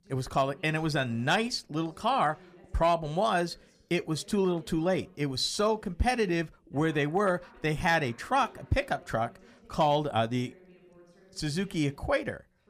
it was called, and it was a nice little car. Problem was, it was too little too late. It was so competitive where they were. They had a truck, a pickup truck called uh, the Suzuki Equator,